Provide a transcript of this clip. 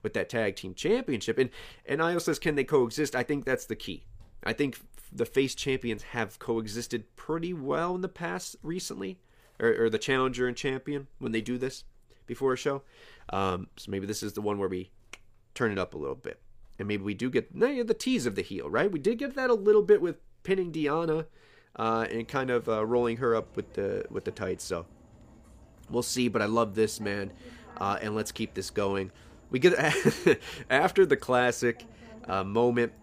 with that tag team championship. And and I also says, can they coexist? I think that's the key. I think the face champions have coexisted pretty well in the past recently. Or, or the challenger and champion when they do this before a show, um, so maybe this is the one where we turn it up a little bit, and maybe we do get no, you know, the tease of the heel, right, we did get that a little bit with pinning Diana uh, and kind of, uh, rolling her up with the, with the tights, so we'll see, but I love this, man, uh, and let's keep this going, we get after the classic, uh, moment,